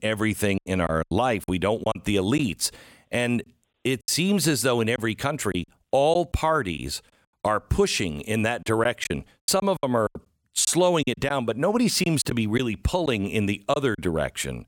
everything in our life. We don't want the elites. And it seems as though in every country, all parties are pushing in that direction. Some of them are slowing it down, but nobody seems to be really pulling in the other direction.